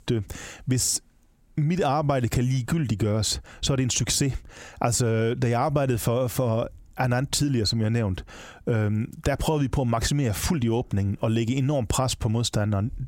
øh, hvis mit arbejde kan ligegyldigt gøres, så er det en succes. Altså, da jeg arbejdede for, for Anand tidligere, som jeg har nævnt, der prøver vi på at maksimere fuldt i åbningen og lægge enorm pres på modstanderen